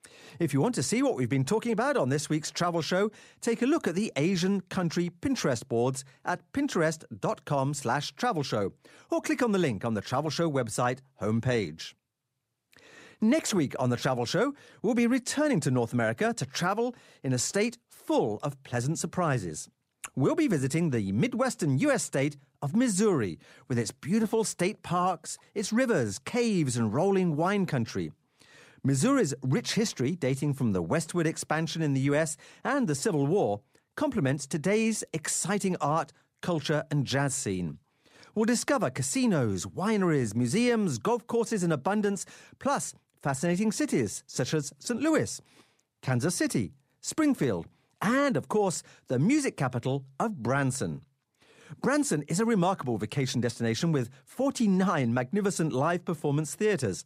If you want to see what we've been talking about on this week's travel show, take a look at the Asian Country Pinterest boards at Pinterest.com/slash travelshow or click on the link on the Travel Show website homepage. Next week on the Travel Show, we'll be returning to North America to travel in a state full of pleasant surprises. We'll be visiting the Midwestern US state of Missouri with its beautiful state parks, its rivers, caves, and rolling wine country. Missouri's rich history, dating from the westward expansion in the US and the Civil War, complements today's exciting art, culture, and jazz scene. We'll discover casinos, wineries, museums, golf courses in abundance, plus fascinating cities such as St. Louis, Kansas City, Springfield, and of course, the music capital of Branson. Branson is a remarkable vacation destination with 49 magnificent live performance theaters,